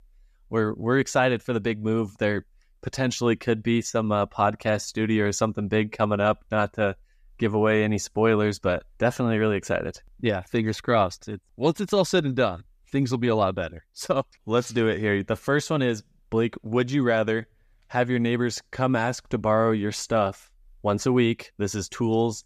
we're we're excited for the big move. There potentially could be some uh, podcast studio or something big coming up. Not to give away any spoilers, but definitely really excited. Yeah, fingers crossed. It's, once it's all said and done. Things will be a lot better, so let's do it here. The first one is Blake. Would you rather have your neighbors come ask to borrow your stuff once a week? This is tools